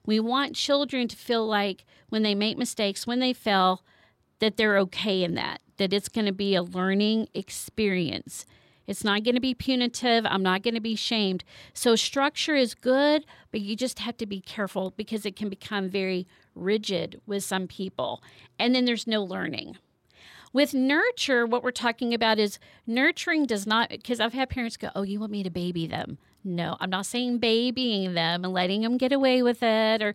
We want children to feel like when they make mistakes, when they fail, that they're okay in that, that it's going to be a learning experience. It's not going to be punitive. I'm not going to be shamed. So, structure is good, but you just have to be careful because it can become very rigid with some people. And then there's no learning. With nurture, what we're talking about is nurturing does not, because I've had parents go, Oh, you want me to baby them? No, I'm not saying babying them and letting them get away with it or